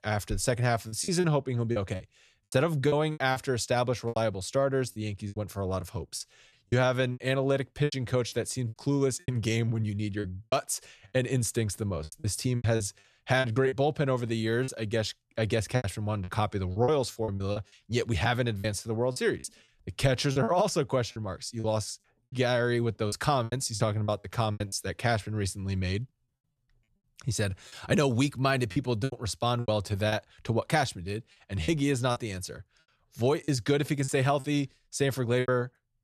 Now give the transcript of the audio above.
after the second half of the season hoping he'll be okay. Instead of going after established reliable starters, the Yankees went for a lot of hopes. You have an analytic pitching coach that seems clueless in game when you need your guts and instincts the most. This team has had great bullpen over the years. I guess I guess Cashman wanted to copy the Royals formula, yet we haven't advanced to the World Series. The catchers are also question marks. You lost Gary with those comments. He's talking about the comments that Cashman recently made. He said, I know weak-minded people don't respond well to that, to what Cashman did, and Higgy is not the answer. Voight is good if he can stay healthy. Sanford Labor,